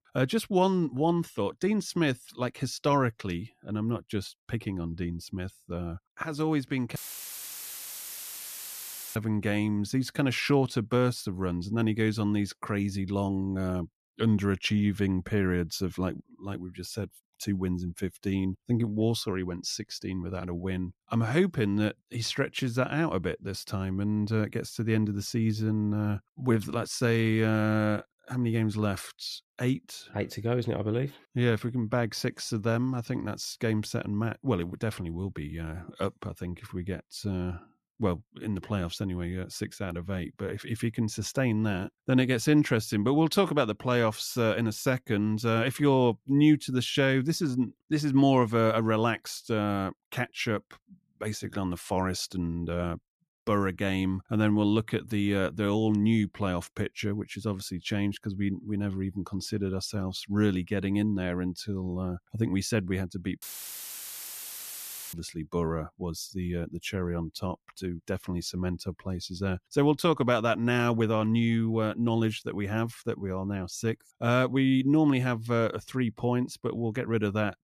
Uh, just one, one thought Dean Smith, like historically, and I'm not just picking on Dean Smith, uh, has always been capable seven games, these kind of shorter bursts of runs, and then he goes on these crazy long. Uh, Underachieving periods of like like we've just said, two wins in fifteen. I think in Warsaw he went sixteen without a win. I'm hoping that he stretches that out a bit this time and uh, gets to the end of the season uh, with let's say uh, how many games left? Eight, eight to go, isn't it? I believe. Yeah, if we can bag six of them, I think that's game set and match. Well, it definitely will be. uh up. I think if we get. Uh, well, in the playoffs, anyway, six out of eight. But if if he can sustain that, then it gets interesting. But we'll talk about the playoffs uh, in a second. Uh, if you're new to the show, this isn't. This is more of a, a relaxed uh, catch up, basically on the forest and. Uh, Borough game and then we'll look at the uh, the all new playoff picture which has obviously changed because we we never even considered ourselves really getting in there until uh, I think we said we had to beat Blues obviously Burra was the uh, the cherry on top to definitely cement our places there so we'll talk about that now with our new uh, knowledge that we have that we are now sixth. uh we normally have uh, three points but we'll get rid of that